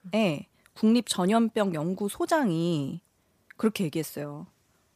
국립전염병연구소장이 그렇게 얘기했어요